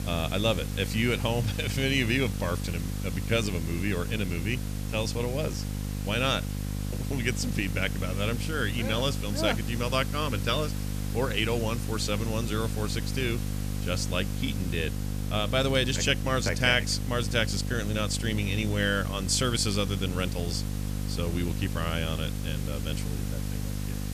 uh, I love it. If you at home, if any of you have barfed in a, uh, because of a movie or in a movie, tell us what it was. Why not? We'll get some feedback about that, I'm sure. Email yeah, us, filmsec yeah. at gmail.com, and tell us, or 801 462 just like Keaton did. Uh, by the way, just check Mars Titanic. Attacks. Mars Attacks is currently not streaming anywhere on services other than rentals. So we will keep our eye on it, and uh, eventually that thing will get in.